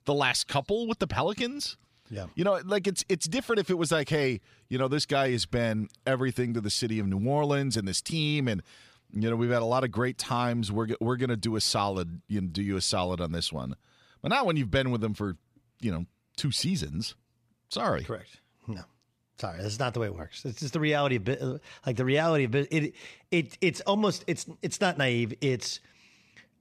the last couple with the Pelicans? Yeah, you know, like it's it's different if it was like, hey, you know, this guy has been everything to the city of New Orleans and this team, and you know, we've had a lot of great times. We're we're gonna do a solid, you know, do you a solid on this one, but not when you've been with them for you know two seasons. Sorry. Correct. No. Sorry, that's not the way it works. It's just the reality of like the reality of it. It it's almost it's it's not naive. It's